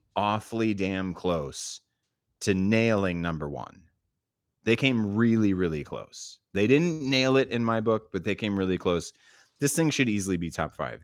awfully damn close to nailing number 1 they came really really close they didn't nail it in my book but they came really close this thing should easily be top 5